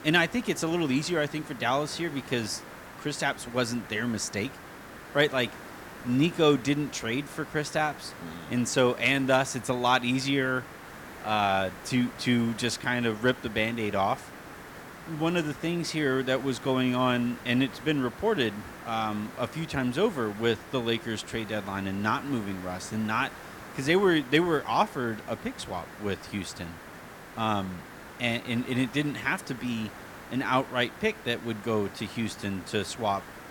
And I think it's a little easier, I think, for Dallas here because Chris Tapps wasn't their mistake, right? Like Nico didn't trade for Chris Tapps, mm. And so and thus it's a lot easier uh, to, to just kind of rip the Band-Aid off one of the things here that was going on and it's been reported um a few times over with the Lakers trade deadline and not moving Russ and not cuz they were they were offered a pick swap with Houston um and, and and it didn't have to be an outright pick that would go to Houston to swap